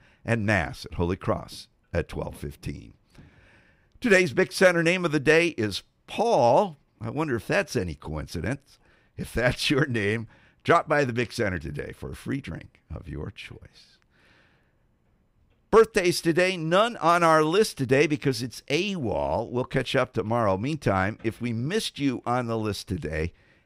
and mass at holy cross at twelve fifteen today's big center name of the day is paul i wonder if that's any coincidence if that's your name. Drop by the Big Center today for a free drink of your choice. Birthdays today, none on our list today because it's AWOL. We'll catch up tomorrow. Meantime, if we missed you on the list today,